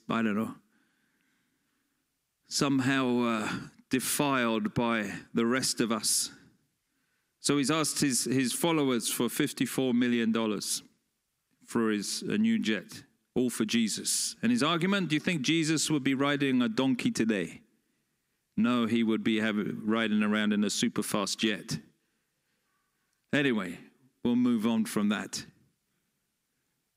I don't know, somehow uh, defiled by the rest of us. So he's asked his, his followers for $54 million for his a new jet, all for Jesus. And his argument do you think Jesus would be riding a donkey today? No, he would be riding around in a super fast jet. Anyway, we'll move on from that.